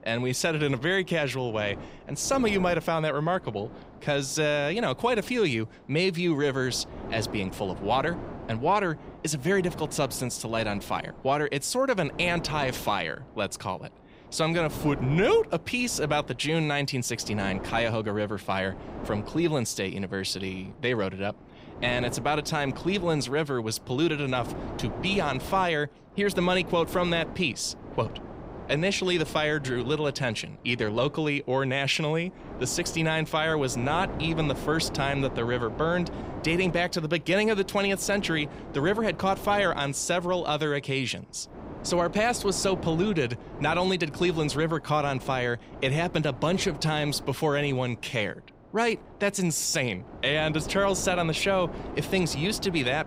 And we said it in a very casual way. And some of you might have found that remarkable because, uh, you know, quite a few of you may view rivers as being full of water. And water is a very difficult substance to light on fire. Water, it's sort of an anti fire, let's call it so i'm going to footnote a piece about the june 1969 cuyahoga river fire from cleveland state university they wrote it up and it's about a time cleveland's river was polluted enough to be on fire here's the money quote from that piece quote initially the fire drew little attention either locally or nationally the 69 fire was not even the first time that the river burned dating back to the beginning of the 20th century the river had caught fire on several other occasions so, our past was so polluted, not only did Cleveland's river caught on fire, it happened a bunch of times before anyone cared. Right? That's insane. And as Charles said on the show, if things used to be that